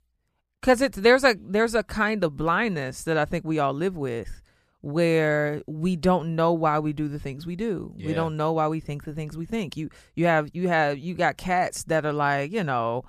it's there's a there's a kind of blindness that i think we all live with where we don't know why we do the things we do, yeah. we don't know why we think the things we think you you have you have you got cats that are like you know